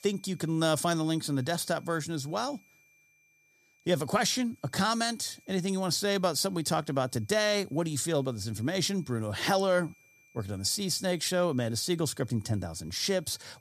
think you can uh, find the links in the desktop version as well. If you have a question, a comment, anything you want to say about something we talked about today. What do you feel about this information? Bruno Heller working on the Sea Snake Show, Amanda Siegel scripting 10,000 ships.